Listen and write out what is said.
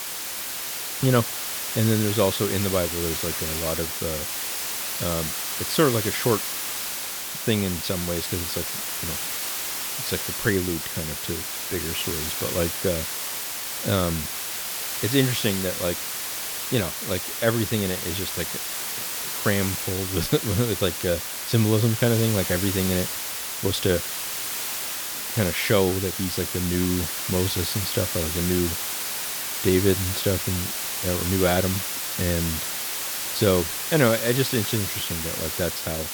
you know and then there's also in the bible there's like a lot of uh um it's sort of like a short thing in some ways because it's like you know it's like the prelude kind of to Bigger stories, but like, uh, um, it's interesting that, like, you know, like everything in it is just like crammed full with, with like, a symbolism kind of thing. Like, everything in it is supposed to kind of show that he's like the new Moses and stuff, or like the new David and stuff, and or new Adam. And so, I don't know, I it just, it's interesting that, like, that's how